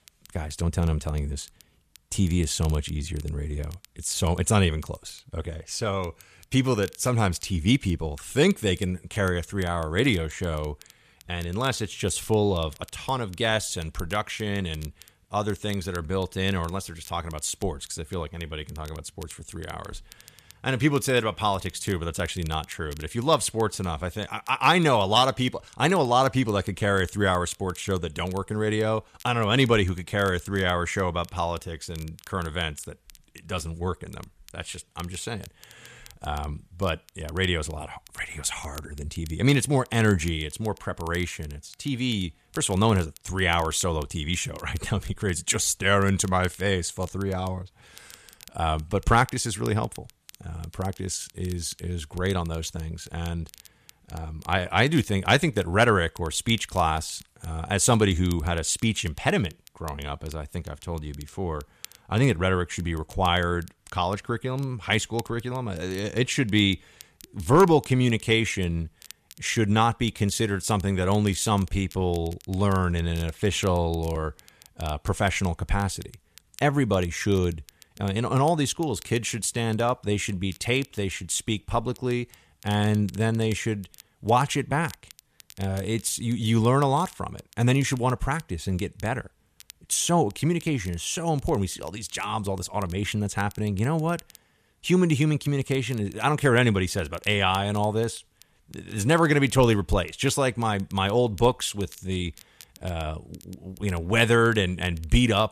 guys, don't tell them I'm telling you this. TV is so much easier than radio. It's so it's not even close. Okay. So people that sometimes TV people think they can carry a 3-hour radio show and unless it's just full of a ton of guests and production and other things that are built in or unless they're just talking about sports cuz I feel like anybody can talk about sports for 3 hours. I know people would say that about politics too, but that's actually not true. But if you love sports enough, I think I, I know a lot of people I know a lot of people that could carry a three hour sports show that don't work in radio. I don't know anybody who could carry a three hour show about politics and current events that it doesn't work in them. That's just I'm just saying. Um, but yeah, radio is a lot of, radio is harder than TV. I mean it's more energy, it's more preparation. It's T V. First of all, no one has a three hour solo TV show right now be crazy. Just stare into my face for three hours. Uh, but practice is really helpful. Uh, practice is, is great on those things, and um, I, I do think I think that rhetoric or speech class. Uh, as somebody who had a speech impediment growing up, as I think I've told you before, I think that rhetoric should be required college curriculum, high school curriculum. It should be verbal communication should not be considered something that only some people learn in an official or uh, professional capacity. Everybody should. Uh, in, in all these schools, kids should stand up. They should be taped. They should speak publicly, and then they should watch it back. Uh, it's you, you. learn a lot from it, and then you should want to practice and get better. It's so communication is so important. We see all these jobs, all this automation that's happening. You know what? Human to human communication. Is, I don't care what anybody says about AI and all this. is never going to be totally replaced. Just like my my old books with the uh, you know weathered and, and beat